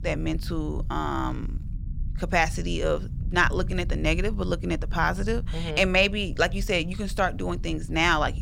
that mental um, capacity of not looking at the negative, but looking at the positive. Mm-hmm. And maybe, like you said, you can start doing things now. Like,